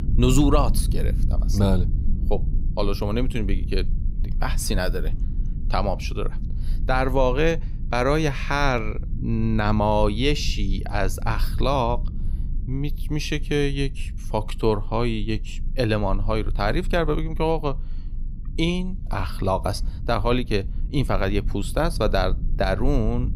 نزورات گرفتم مثلا بله. خب حالا شما نمیتونید بگی که بحثی نداره تمام شده رفت در واقع برای هر نمایشی از اخلاق میشه که یک فاکتورهای یک المانهایی رو تعریف کرد و بگیم که آقا این اخلاق است در حالی که این فقط یک پوست است و در درون